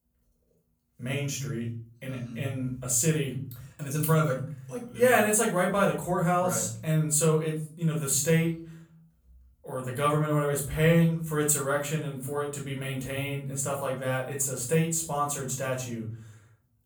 main street in, mm-hmm. a, in a city and it's in front of a, like, yeah, the yeah and it's like right by the courthouse right. and so it's you know the state or the government or whatever is paying for its erection and for it to be maintained and stuff like that it's a state sponsored statue